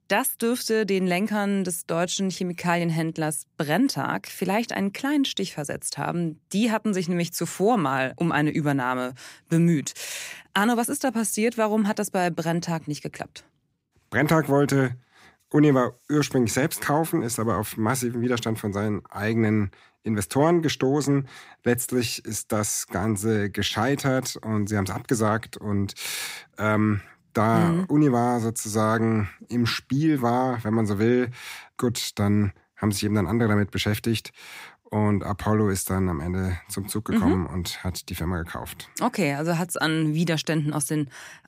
Das dürfte den Lenkern des deutschen Chemikalienhändlers Brenntag vielleicht einen kleinen Stich versetzt haben. Die hatten sich nämlich zuvor mal um eine Übernahme bemüht. Arno, was ist da passiert? Warum hat das bei Brenntag nicht geklappt? Brenntag wollte Uni war ursprünglich selbst kaufen, ist aber auf massiven Widerstand von seinen eigenen Investoren gestoßen. Letztlich ist das Ganze gescheitert und sie haben es abgesagt. Und ähm, da mhm. Uni war sozusagen im Spiel war, wenn man so will, gut, dann haben sich eben dann andere damit beschäftigt. Und Apollo ist dann am Ende zum Zug gekommen mhm. und hat die Firma gekauft. Okay, also hat es an Widerständen aus den